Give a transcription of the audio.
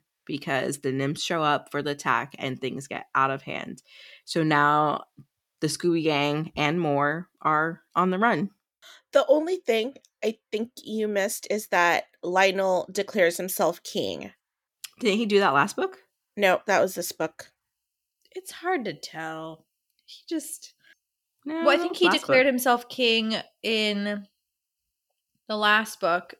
because the nymphs show up for the attack and things get out of hand. So now the Scooby Gang and more are on the run. The only thing I think you missed is that Lionel declares himself king. Didn't he do that last book? No, that was this book. It's hard to tell. He just. No, well, I think he declared book. himself king in the last book